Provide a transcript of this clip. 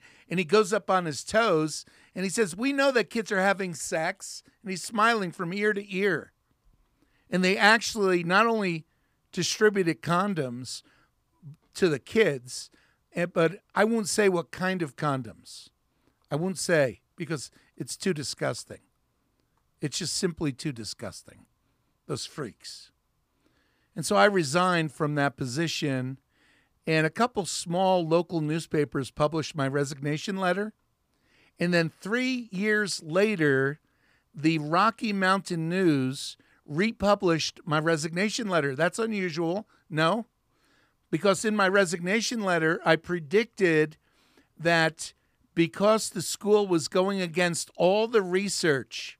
and he goes up on his toes and he says, We know that kids are having sex. And he's smiling from ear to ear. And they actually not only distributed condoms to the kids, but I won't say what kind of condoms. I won't say because it's too disgusting. It's just simply too disgusting, those freaks. And so I resigned from that position, and a couple of small local newspapers published my resignation letter. And then three years later, the Rocky Mountain News republished my resignation letter. That's unusual, no? Because in my resignation letter, I predicted that because the school was going against all the research.